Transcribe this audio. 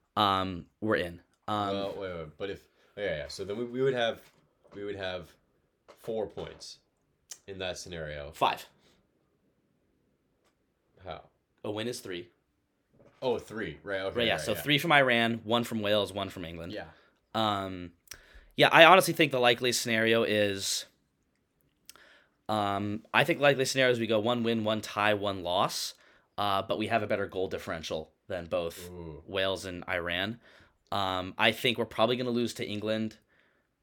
um we're in um well, wait, wait, but if oh, yeah, yeah so then we, we would have we would have four points in that scenario five how a win is three Oh, three, right okay right, yeah so right, yeah. 3 from iran 1 from wales 1 from england yeah um yeah i honestly think the likely scenario is um i think the likely scenario is we go one win one tie one loss uh but we have a better goal differential than both Ooh. wales and iran um i think we're probably going to lose to england